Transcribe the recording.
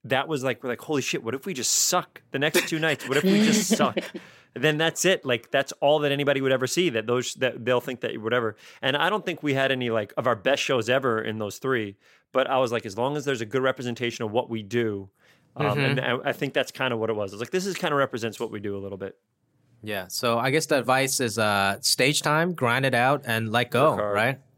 that was like we're like holy shit what if we just suck the next two nights what if we just suck then that's it like that's all that anybody would ever see that those that they'll think that whatever and i don't think we had any like of our best shows ever in those three but i was like as long as there's a good representation of what we do um, mm-hmm. and I, I think that's kind of what it was it's like this is kind of represents what we do a little bit yeah so i guess the advice is uh stage time grind it out and let go work right